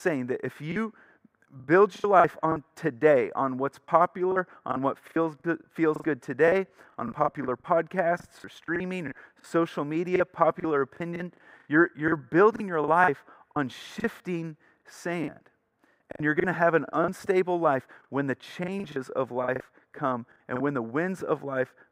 saying that if you build your life on today, on what's popular, on what feels good, feels good today, on popular podcasts or streaming or social media, popular opinion, you're you're building your life on shifting. Sand, and you're going to have an unstable life when the changes of life come and when the winds of life